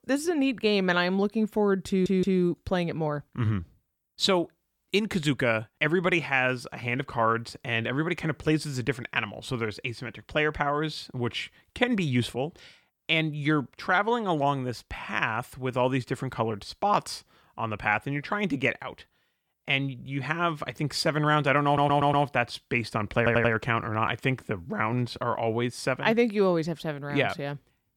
this is a neat game, and I'm looking forward to playing it more. Mm hmm so in kazuka everybody has a hand of cards and everybody kind of plays as a different animal so there's asymmetric player powers which can be useful and you're traveling along this path with all these different colored spots on the path and you're trying to get out and you have i think seven rounds i don't know if that's based on player count or not i think the rounds are always seven i think you always have seven rounds yeah, yeah.